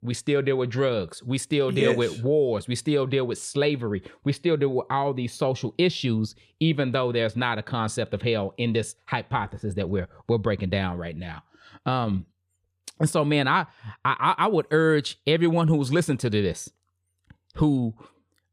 We still deal with drugs. We still deal yes. with wars. We still deal with slavery. We still deal with all these social issues, even though there's not a concept of hell in this hypothesis that we're we're breaking down right now. Um, and so, man, I, I I would urge everyone who's listening to this, who